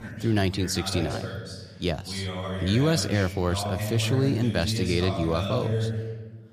through 1969. Yes, the U.S. Air Force officially investigated UFOs.